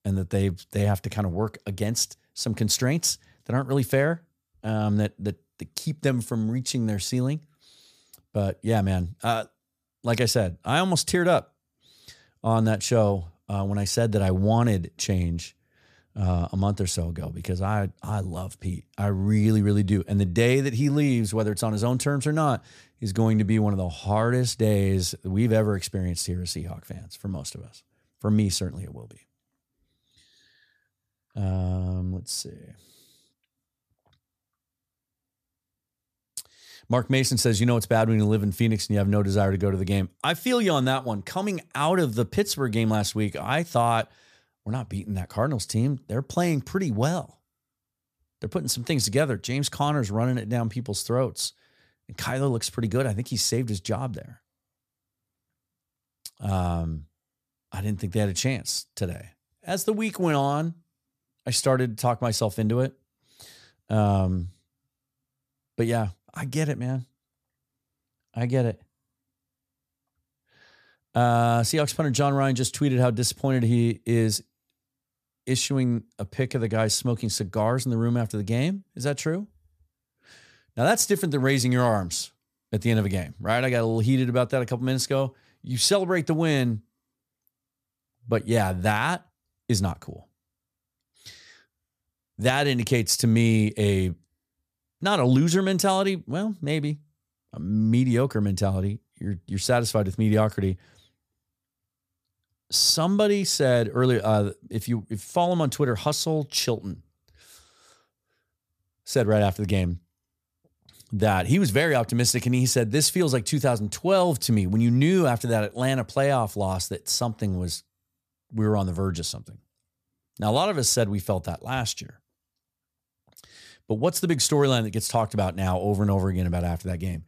and that they they have to kind of work against. Some constraints that aren't really fair, um, that, that that keep them from reaching their ceiling. But yeah, man. Uh, like I said, I almost teared up on that show uh, when I said that I wanted change uh, a month or so ago because I I love Pete. I really, really do. And the day that he leaves, whether it's on his own terms or not, is going to be one of the hardest days we've ever experienced here as Seahawk fans. For most of us, for me, certainly, it will be. Um, let's see. Mark Mason says, you know it's bad when you live in Phoenix and you have no desire to go to the game. I feel you on that one. Coming out of the Pittsburgh game last week, I thought we're not beating that Cardinals team. They're playing pretty well. They're putting some things together. James Connor's running it down people's throats. And Kylo looks pretty good. I think he saved his job there. Um, I didn't think they had a chance today. As the week went on. I started to talk myself into it. Um, but yeah, I get it, man. I get it. Uh Seahawks punter John Ryan just tweeted how disappointed he is issuing a pic of the guy smoking cigars in the room after the game. Is that true? Now, that's different than raising your arms at the end of a game, right? I got a little heated about that a couple minutes ago. You celebrate the win, but yeah, that is not cool. That indicates to me a not a loser mentality. Well, maybe a mediocre mentality. You're you're satisfied with mediocrity. Somebody said earlier uh, if you if follow him on Twitter, Hustle Chilton said right after the game that he was very optimistic and he said this feels like 2012 to me when you knew after that Atlanta playoff loss that something was we were on the verge of something. Now a lot of us said we felt that last year but what's the big storyline that gets talked about now over and over again about after that game